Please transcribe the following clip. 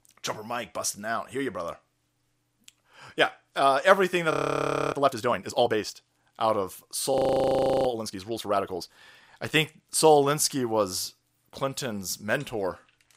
Her mic busting out. Hear you, brother. Yeah, uh, everything that the left is doing is all based out of Saul Alinsky's rules for radicals. I think Saul Alinsky was Clinton's mentor